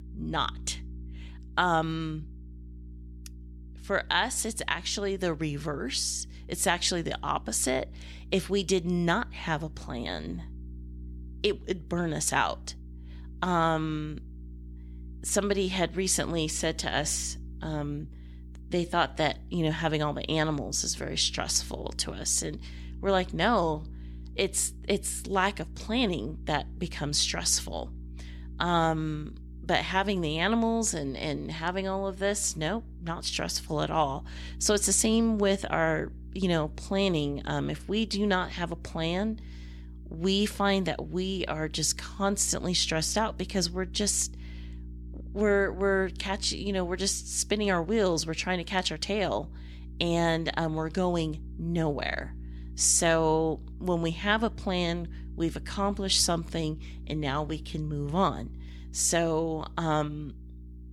not. Um, for us, it's actually the reverse. It's actually the opposite. If we did not have a plan, it would burn us out. Um, somebody had recently said to us, um, they thought that you know having all the animals is very stressful to us, and we're like, no. It's, it's lack of planning that becomes stressful um, but having the animals and, and having all of this nope not stressful at all so it's the same with our you know planning um, if we do not have a plan we find that we are just constantly stressed out because we're just we're we're catch you know we're just spinning our wheels we're trying to catch our tail and um, we're going nowhere so when we have a plan we've accomplished something and now we can move on so um